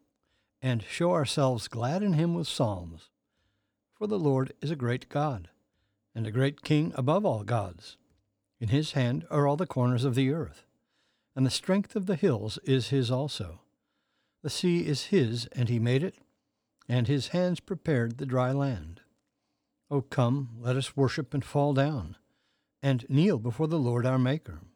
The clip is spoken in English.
and show ourselves glad in Him with psalms. For the Lord is a great God, and a great King above all gods. In His hand are all the corners of the earth, and the strength of the hills is His also. The sea is His, and He made it, and His hands prepared the dry land. O come, let us worship and fall down, and kneel before the Lord our Maker,